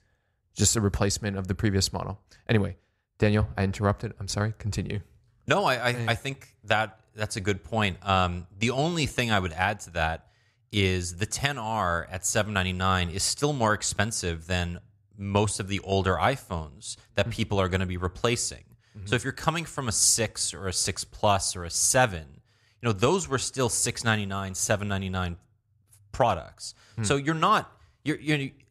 just a replacement of the previous model anyway daniel i interrupted i'm sorry continue no i i, hey. I think that that's a good point. Um, the only thing I would add to that is the 10R at 799 is still more expensive than most of the older iPhones that mm-hmm. people are going to be replacing. Mm-hmm. So if you're coming from a six or a six plus or a seven, you know those were still 699, 799 products. Mm-hmm. So you're not you you